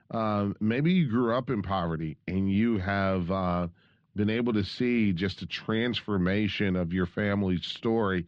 um, maybe you grew up in poverty and you have uh, been able to see just a transformation of your family's story.